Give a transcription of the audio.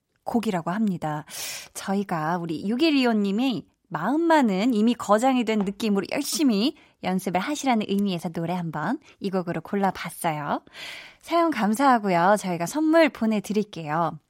곡이라고 합니다. 저희가 우리 6125님이 마음만은 이미 거장이 된 느낌으로 열심히 연습을 하시라는 의미에서 노래 한번 이 곡으로 골라봤어요. 사연 감사하고요. 저희가 선물 보내드릴게요.